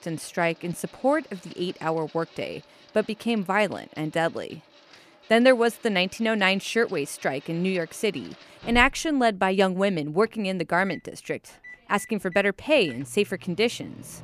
and strike in support of the eight hour workday, but became violent and deadly. Then there was the 1909 shirtwaist strike in New York City, an action led by young women working in the garment district, asking for better pay and safer conditions.